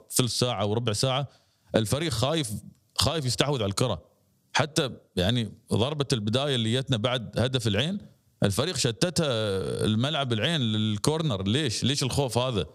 ساعه وربع ساعه الفريق خايف خايف يستحوذ على الكره حتى يعني ضربه البدايه اللي جتنا بعد هدف العين الفريق شتتها الملعب العين للكورنر ليش ليش الخوف هذا